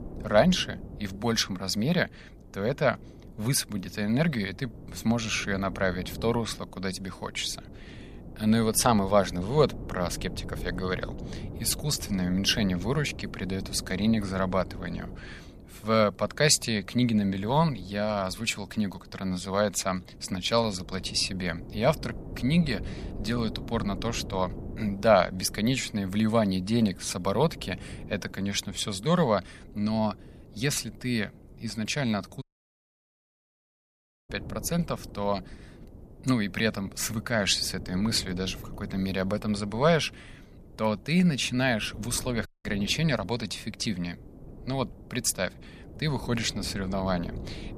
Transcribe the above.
раньше и в большем размере, то это высвободит энергию, и ты сможешь ее направить в то русло, куда тебе хочется. Ну и вот самый важный вывод про скептиков я говорил. Искусственное уменьшение выручки придает ускорение к зарабатыванию. В подкасте «Книги на миллион» я озвучивал книгу, которая называется «Сначала заплати себе». И автор книги делает упор на то, что да, бесконечное вливание денег с оборотки — это, конечно, все здорово, но если ты изначально откусываешь 20-35%, то ну, и при этом свыкаешься с этой мыслью, и даже в какой-то мере об этом забываешь то ты начинаешь в условиях ограничения работать эффективнее. Ну, вот представь, ты выходишь на соревнования,